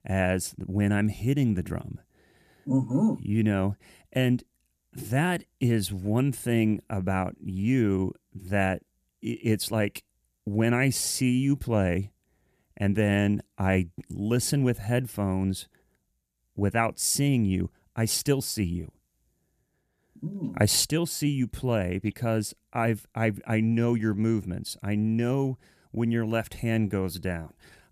as when I'm hitting the drum. Mm-hmm. you know. And that is one thing about you that it's like when I see you play, and then I listen with headphones without seeing you, I still see you. Ooh. I still see you play because I've, I've I know your movements. I know when your left hand goes down.